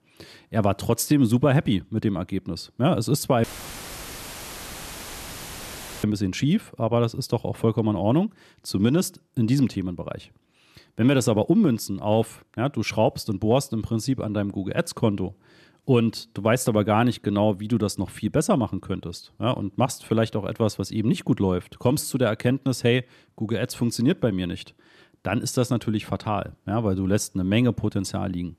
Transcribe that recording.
er war trotzdem super happy mit dem ergebnis. ja, es ist zwar ein bisschen schief, aber das ist doch auch vollkommen in ordnung, zumindest in diesem themenbereich. wenn wir das aber ummünzen auf, ja, du schraubst und bohrst im prinzip an deinem google-ads-konto. Und du weißt aber gar nicht genau, wie du das noch viel besser machen könntest. Ja, und machst vielleicht auch etwas, was eben nicht gut läuft. Kommst zu der Erkenntnis, hey, Google Ads funktioniert bei mir nicht. Dann ist das natürlich fatal, ja, weil du lässt eine Menge Potenzial liegen.